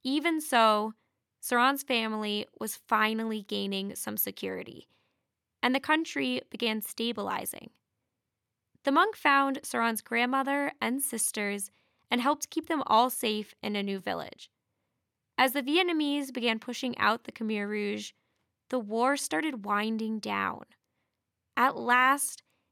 Even so, Saran's family was finally gaining some security, and the country began stabilizing. The monk found Saran's grandmother and sisters. And helped keep them all safe in a new village. As the Vietnamese began pushing out the Khmer Rouge, the war started winding down. At last,